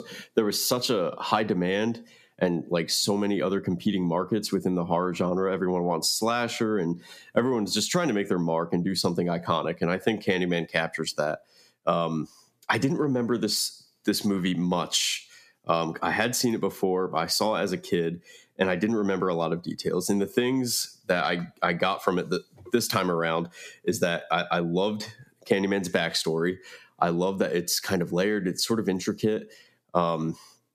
there was such a high demand and like so many other competing markets within the horror genre everyone wants slasher and Everyone's just trying to make their mark and do something iconic, and I think Candyman captures that. Um, I didn't remember this this movie much. Um, I had seen it before. But I saw it as a kid, and I didn't remember a lot of details. And the things that I I got from it th- this time around is that I, I loved Candyman's backstory. I love that it's kind of layered. It's sort of intricate. Um,